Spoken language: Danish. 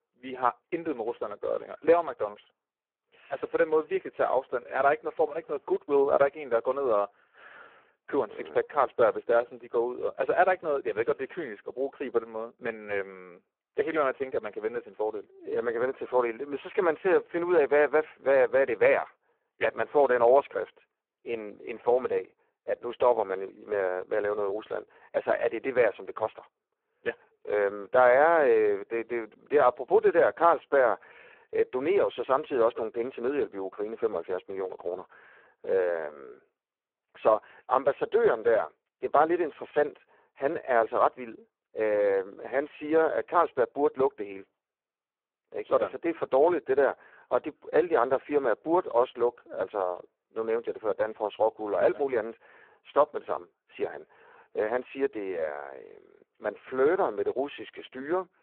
vi har intet med Rusland at gøre længere? Laver McDonald's? Altså på den måde virkelig tage afstand. Er der ikke noget får man ikke noget goodwill? Er der ikke en der går ned og køber en six-pack Carlsberg, hvis det er sådan de går ud og, altså er der ikke noget? Jeg ved godt det er kynisk at bruge krig på den måde, men øhm, jeg kan ikke lide, at tænke at man kan vende det til sin fordel. Ja, man kan vende det til fordel. Men så skal man til at finde ud af hvad hvad hvad, hvad er det værd, ja. at man får den overskrift en en formiddag, at nu stopper man med at, med at lave noget i Rusland. Altså er det det værd, som det koster? Ja. Øhm, der er øh, det er apropos det der Carlsberg donerer jo så samtidig også nogle penge til nødhjælp i Ukraine, 75 millioner kroner. Øhm, så ambassadøren der, det er bare lidt interessant, han er altså ret vild. Øhm, han siger, at Carlsberg burde lukke det hele. Ikke? Sådan. Altså, det er for dårligt, det der. Og det, alle de andre firmaer burde også lukke, altså, nu nævnte jeg det før, Danfors Råkul og alt okay. muligt andet. Stop med det samme, siger han. Øhm, han siger, at øhm, man flytter med det russiske styre